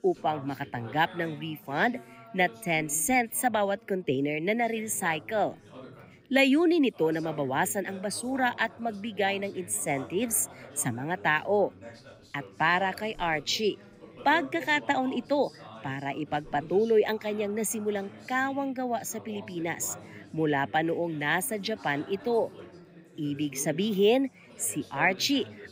upang makatanggap ng refund na 10 cent sa bawat container na na-recycle. Layunin nito na mabawasan ang basura at magbigay ng incentives sa mga tao. At para kay Archie, pagkakataon ito para ipagpatuloy ang kanyang nasimulang kawang gawa sa Pilipinas mula pa noong nasa Japan ito. Ibig sabihin, si Archie